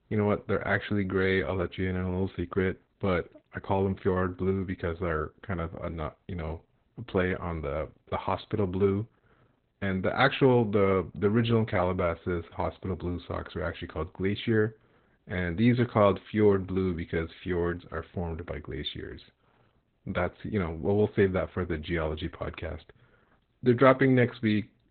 you know what they're actually gray i'll let you in on a little secret but i call them fjord blue because they're kind of a not you know a play on the, the hospital blue and the actual the, the original calabasas hospital blue socks were actually called glacier and these are called fjord blue because fjords are formed by glaciers that's you know well, we'll save that for the geology podcast they're dropping next week